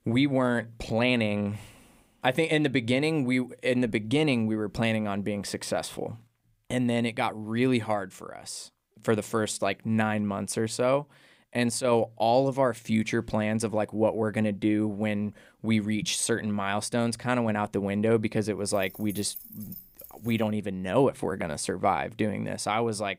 we weren't planning I think in the beginning we in the beginning we were planning on being successful and then it got really hard for us for the first like 9 months or so and so all of our future plans of like what we're going to do when we reach certain milestones kind of went out the window because it was like we just we don't even know if we're going to survive doing this I was